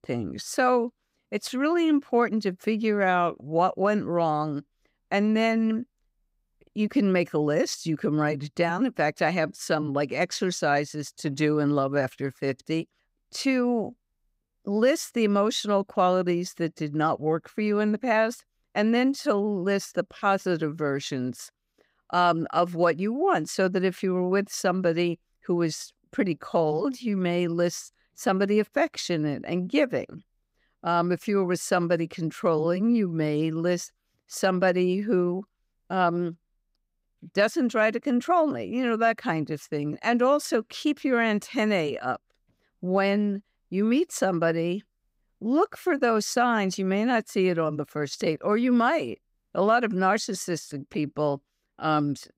thing. So it's really important to figure out what went wrong and then you can make a list. you can write it down. in fact, i have some like exercises to do in love after 50 to list the emotional qualities that did not work for you in the past and then to list the positive versions um, of what you want so that if you were with somebody who was pretty cold, you may list somebody affectionate and giving. Um, if you were with somebody controlling, you may list somebody who um, doesn't try to control me, you know that kind of thing. And also, keep your antennae up when you meet somebody. Look for those signs. You may not see it on the first date, or you might. A lot of narcissistic people, um,